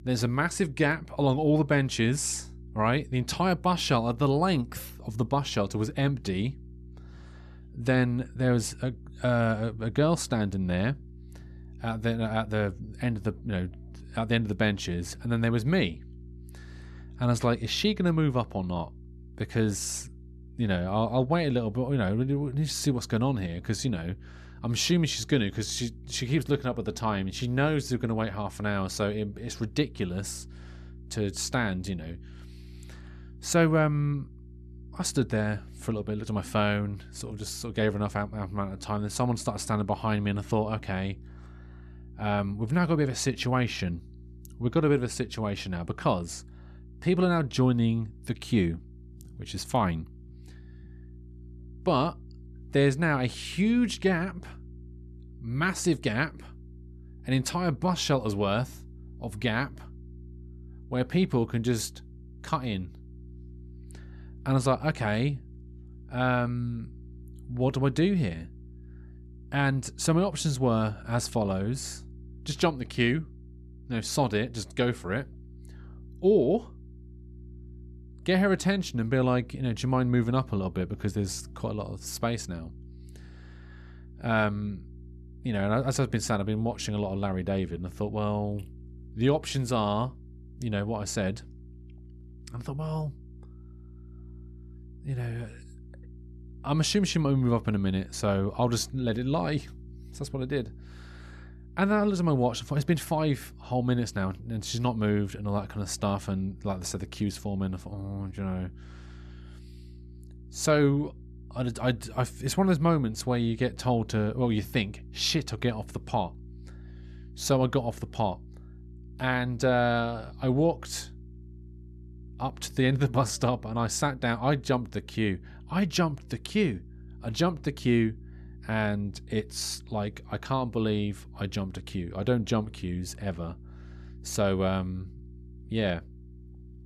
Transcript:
there's a massive gap along all the benches Right, the entire bus shelter, the length of the bus shelter was empty. Then there was a uh, a girl standing there at the at the end of the you know at the end of the benches, and then there was me. And I was like, is she going to move up or not? Because you know I'll, I'll wait a little bit. You know, we we'll need to see what's going on here because you know I'm assuming she's going to because she she keeps looking up at the time and she knows they're going to wait half an hour. So it, it's ridiculous to stand, you know. So um, I stood there for a little bit, looked at my phone, sort of just sort of gave her enough, enough amount of time. Then someone started standing behind me, and I thought, okay, um, we've now got a bit of a situation. We've got a bit of a situation now because people are now joining the queue, which is fine. But there's now a huge gap, massive gap, an entire bus shelter's worth of gap where people can just cut in. And I was like, okay, um, what do I do here? And so my options were as follows: just jump the queue, you no know, sod it, just go for it, or get her attention and be like, you know, do you mind moving up a little bit because there's quite a lot of space now? Um, you know, and as I've been saying, I've been watching a lot of Larry David, and I thought, well, the options are, you know, what I said. And I thought, well. You know, I'm assuming she might move up in a minute, so I'll just let it lie. So that's what I did. And then I looked at my watch, it's been five whole minutes now, and she's not moved and all that kind of stuff. And like I said, the cues forming. I thought, oh, you know? So I, I, I, it's one of those moments where you get told to, well, you think, shit, I'll get off the pot. So I got off the pot and uh, I walked up to the end of the bus stop and i sat down i jumped the queue i jumped the queue i jumped the queue and it's like i can't believe i jumped a queue i don't jump queues ever so um, yeah